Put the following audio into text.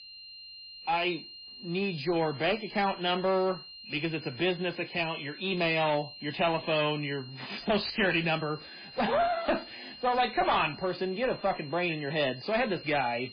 i need your bank account number because it's a business account your email your telephone your social security number so, so like come on person get a fucking brain in your head so i had this guy